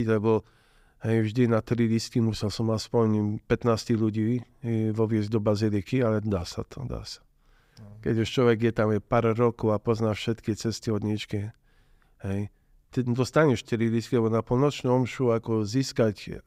lebo hej, vždy na tri listy musel som aspoň 15 ľudí voviesť do baziliky, ale dá sa to, dá sa. Keď už človek je tam je pár rokov a pozná všetky cesty od Ničke, hej. Ty dostaneš 4 listky, lebo na polnočnú omšu ako získať